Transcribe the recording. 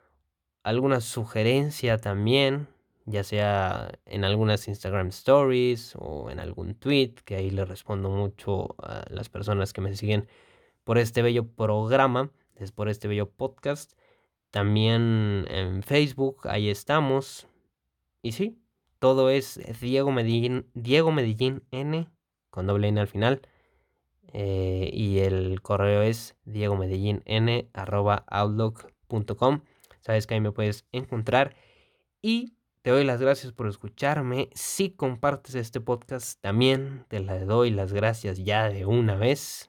alguna sugerencia también, ya sea en algunas Instagram Stories o en algún tweet, que ahí le respondo mucho a las personas que me siguen por este bello programa, es por este bello podcast, también en Facebook, ahí estamos. Y sí, todo es Diego Medellín, Diego Medellín N con doble N al final. Eh, y el correo es @outlook.com Sabes que ahí me puedes encontrar. Y te doy las gracias por escucharme. Si compartes este podcast, también te la doy las gracias ya de una vez